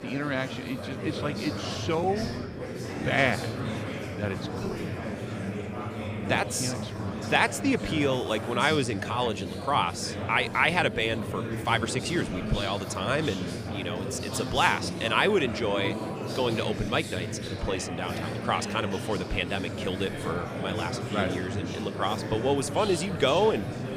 the interaction it just it's like it's so bad that it's good and that's I can't explain that's the appeal. Yeah. Like when I was in college in lacrosse, I, I had a band for five or six years. We'd play all the time and you know it's it's a blast. And I would enjoy going to open mic nights at a place in downtown lacrosse, kind of before the pandemic killed it for my last few right. years in, in lacrosse. But what was fun is you'd go and